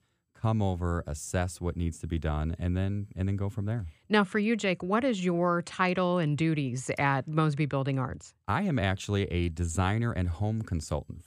Come over, assess what needs to be done, and then and then go from there. Now, for you, Jake, what is your title and duties at Mosby Building Arts? I am actually a designer and home consultant